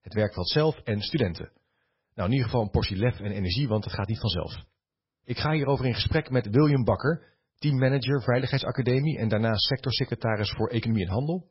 het werkveld zelf en studenten? Nou, in ieder geval een portie lef en energie, want dat gaat niet vanzelf. Ik ga hierover in gesprek met William Bakker, teammanager, Veiligheidsacademie en daarna sectorsecretaris voor Economie en Handel.